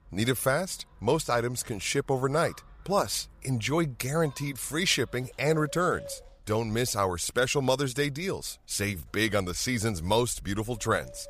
Need it fast? Most items can ship overnight. Plus, enjoy guaranteed free shipping and returns. Don't miss our special Mother's Day deals. Save big on the season's most beautiful trends.